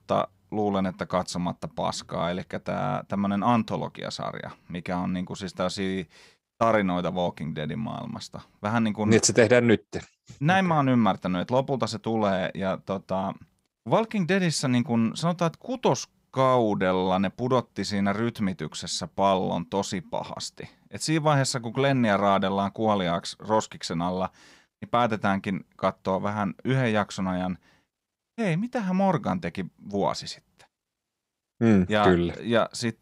luulen, että katsomatta paskaa. Eli tämmöinen antologiasarja, mikä on niinku siis tarinoita Walking Deadin maailmasta. Vähän niin kuin... se tehdään nyt. Näin nyt. mä oon ymmärtänyt, että lopulta se tulee. Ja tota, Walking Deadissa, niin sanotaan, että kutoskaudella ne pudotti siinä rytmityksessä pallon tosi pahasti. Et siinä vaiheessa, kun Glennia raadellaan kuoliaaksi roskiksen alla, niin päätetäänkin katsoa vähän yhden jakson ajan Hei, mitähän Morgan teki vuosi sitten? Mm, ja, kyllä. Ja